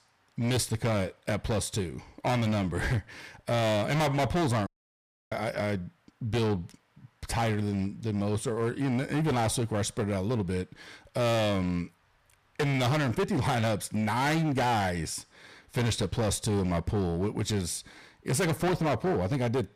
miss the cut at plus two on the number. Uh, and my, my pools aren't I, I, I build tighter than the most, or, or in, even last week where I spread it out a little bit. Um, and then the 150 lineups, nine guys finished at plus two in my pool, which is, it's like a fourth of my pool. I think I did